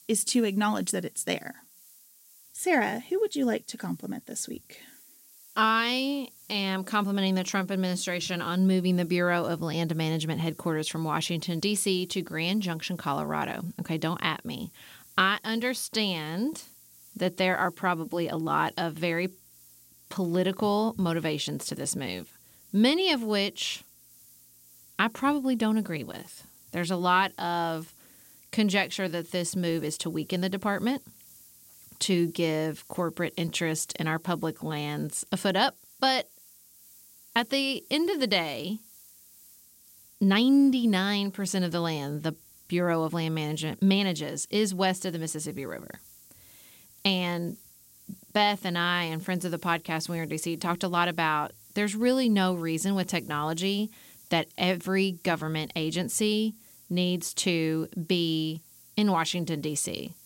is to acknowledge that it's there. Sarah, who would you like to compliment this week? I am complimenting the Trump administration on moving the Bureau of Land Management headquarters from Washington DC to Grand Junction, Colorado. Okay, don't at me. I understand that there are probably a lot of very political motivations to this move, many of which I probably don't agree with. There's a lot of conjecture that this move is to weaken the department to give corporate interest in our public lands a foot up, but at the end of the day 99% of the land the bureau of land management manages is west of the mississippi river and beth and i and friends of the podcast when we we're in dc talked a lot about there's really no reason with technology that every government agency needs to be in washington d.c